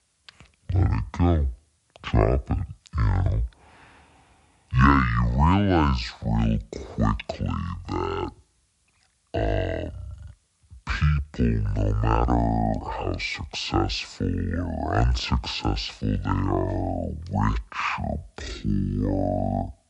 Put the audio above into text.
let it go, drop it, you know? Yeah, you realize real quickly that um people, no matter how successful or unsuccessful they are, rich or poor,